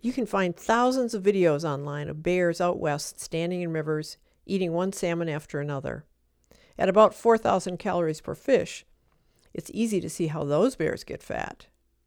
You can find thousands of videos online of bears out west standing in rivers, eating one salmon after another. At about 4,000 calories per fish, it's easy to see how those bears get fat.